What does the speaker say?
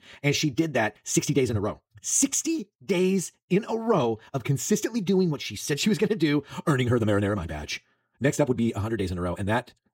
And she did that 60 days in a row. 60 days in a row of consistently doing what she said she was gonna do, earning her the Marinara Mind badge next up would be 100 days in a row and that